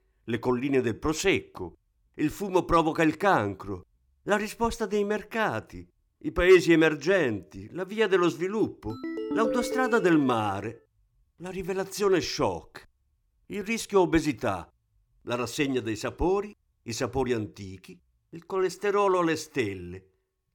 le colline del Prosecco, il fumo provoca il cancro, la risposta dei mercati, i paesi emergenti, la via dello sviluppo, l'autostrada del mare, la rivelazione shock, il rischio obesità, la rassegna dei sapori, i sapori antichi, il colesterolo alle stelle,